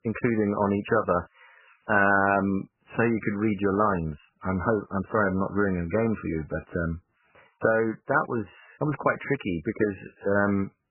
including on each other um so you could read your lines i'm hope- i'm sorry i'm not ruining the game for you but um so that was that was quite tricky because um